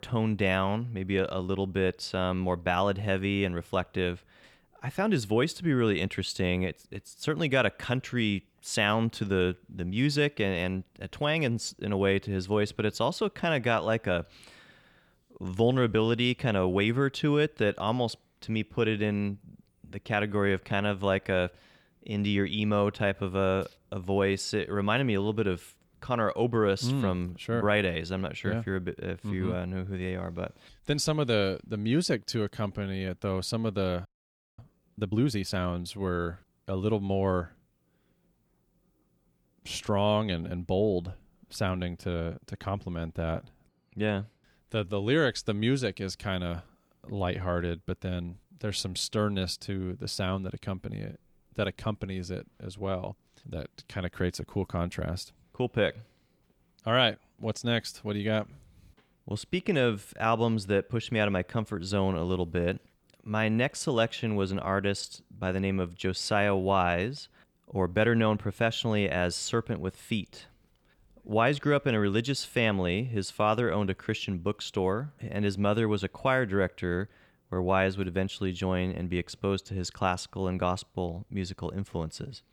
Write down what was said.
toned down, maybe a, a little bit um, more ballad-heavy and reflective. I found his voice to be really interesting. It's it's certainly got a country sound to the the music and, and a twang in, in a way to his voice, but it's also kind of got like a vulnerability, kind of waver to it that almost to me put it in the category of kind of like a indie or emo type of a, a voice. It reminded me a little bit of. Connor Oberus mm, from Bright sure. A's. I'm not sure yeah. if, you're a bit, if mm-hmm. you if uh, you know who they are, but then some of the, the music to accompany it though some of the the bluesy sounds were a little more strong and and bold sounding to to complement that. Yeah, the the lyrics, the music is kind of lighthearted, but then there's some sternness to the sound that accompany it that accompanies it as well. That kind of creates a cool contrast. Cool pick. All right. What's next? What do you got? Well, speaking of albums that pushed me out of my comfort zone a little bit, my next selection was an artist by the name of Josiah Wise, or better known professionally as Serpent with Feet. Wise grew up in a religious family. His father owned a Christian bookstore, and his mother was a choir director, where Wise would eventually join and be exposed to his classical and gospel musical influences.